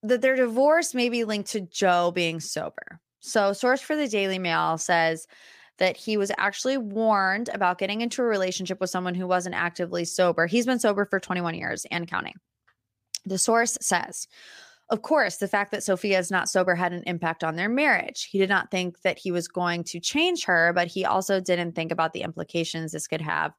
that their divorce may be linked to Joe being sober. So, source for the Daily Mail says that he was actually warned about getting into a relationship with someone who wasn't actively sober. He's been sober for 21 years and counting. The source says, of course, the fact that Sophia is not sober had an impact on their marriage. He did not think that he was going to change her, but he also didn't think about the implications this could have